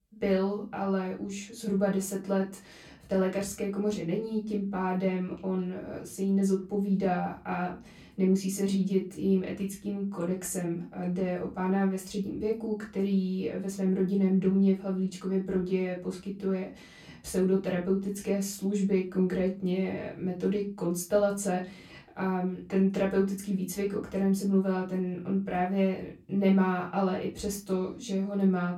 byl, ale už zhruba deset let v té lékařské komoře není. Tím pádem on se jí nezodpovídá a nemusí se řídit jejím etickým kodexem. Jde o pána ve středním věku, který ve svém rodinném domě v Havlíčkově Brodě poskytuje pseudoterapeutické služby, konkrétně metody konstelace a ten terapeutický výcvik, o kterém jsem mluvila, ten on právě nemá, ale i přesto, že ho nemá,